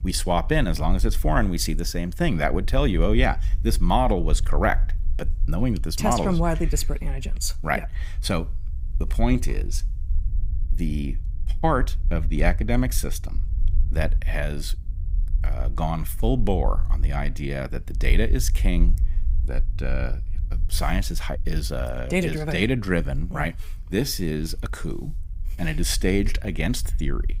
we swap in as long as it's foreign, we see the same thing. That would tell you, oh yeah, this model was correct. But knowing that this Test model tests from widely disparate antigens. Right. Yeah. So the point is the part of the academic system that has uh, gone full bore on the idea that the data is king, that uh, science is, hi- is uh, data driven yeah. right This is a coup and it is staged against theory